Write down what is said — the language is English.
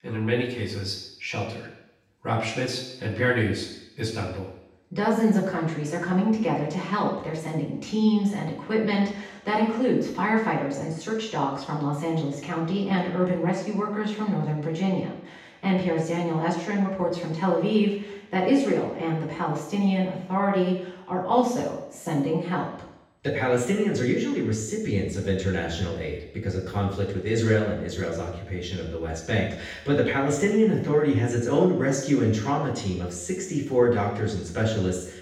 and in many cases shelter. Rob Schmitz and Bear News, Istanbul. Dozens of countries are coming together to help. They're sending teams and equipment that includes firefighters and search dogs from Los Angeles County and urban rescue workers from Northern Virginia. NPR's Daniel Estrin reports from Tel Aviv that Israel and the Palestinian Authority are also sending help. The Palestinians are usually recipients of international aid because of conflict with Israel and Israel's occupation of the West Bank. But the Palestinian Authority has its own rescue and trauma team of 64 doctors and specialists